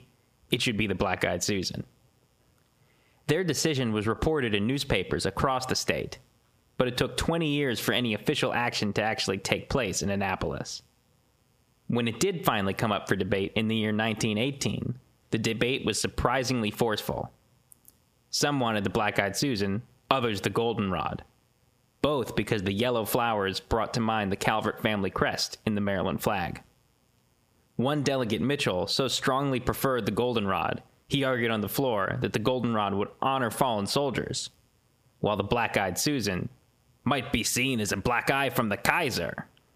it should be the black-eyed susan their decision was reported in newspapers across the state but it took 20 years for any official action to actually take place in annapolis when it did finally come up for debate in the year 1918 the debate was surprisingly forceful some wanted the black-eyed susan Others the goldenrod, both because the yellow flowers brought to mind the Calvert family crest in the Maryland flag. One delegate Mitchell so strongly preferred the goldenrod he argued on the floor that the goldenrod would honor fallen soldiers, while the black eyed Susan might be seen as a black eye from the Kaiser.